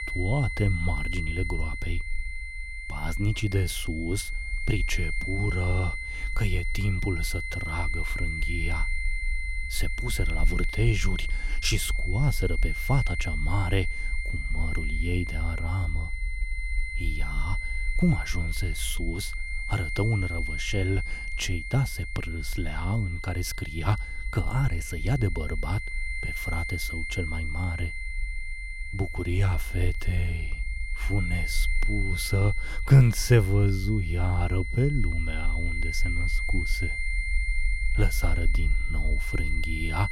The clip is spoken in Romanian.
toate marginile groapei. Paznicii de sus pricepură că e timpul să tragă frânghia se puseră la vârtejuri și scoaseră pe fata cea mare cu mărul ei de aramă. Ea, cum ajunse sus, arătă un răvășel ce-i dase prâslea în care scria că are să ia de bărbat pe frate său cel mai mare. Bucuria fetei fu nespusă când se văzu iară pe lumea unde se născuse. Lăsară din nou frânghia